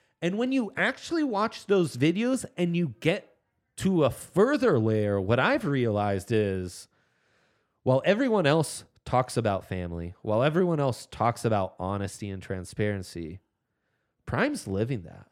and when you actually watch those videos and you get to a further layer, what I've realized is, while everyone else talks about family, while everyone else talks about honesty and transparency. Prime's living that.